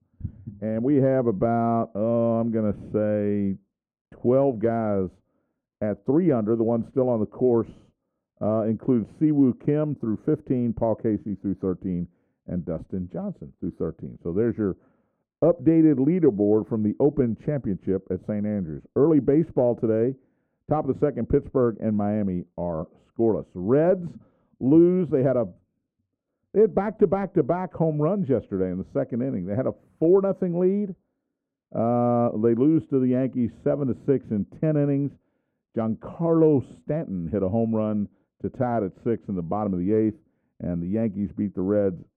And we have about, oh, I'm going to say 12 guys at three under. The ones still on the course uh, include Siwoo Kim through 15, Paul Casey through 13, and Dustin Johnson through 13. So there's your updated leaderboard from the Open Championship at St. Andrews. Early baseball today. Top of the second, Pittsburgh and Miami are scoreless. Reds lose. They had a. They had back to back to back home runs yesterday in the second inning. They had a 4 0 lead. Uh, they lose to the Yankees 7 to 6 in 10 innings. Giancarlo Stanton hit a home run to tie it at 6 in the bottom of the eighth. And the Yankees beat the Reds